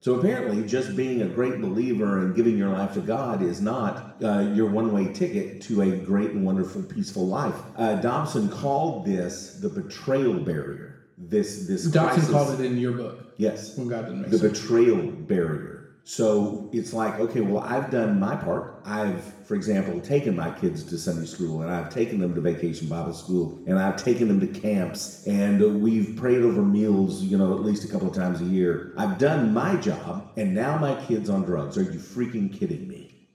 So apparently, just being a great believer and giving your life to God is not uh, your one way ticket to a great and wonderful peaceful life. Uh, Dobson called this the betrayal barrier. This this Dobson crisis. called it in your book. Yes, when God didn't make the so. betrayal barrier. So it's like okay well I've done my part I've for example taken my kids to Sunday school and I've taken them to vacation Bible school and I've taken them to camps and we've prayed over meals you know at least a couple of times a year I've done my job and now my kids on drugs are you freaking kidding me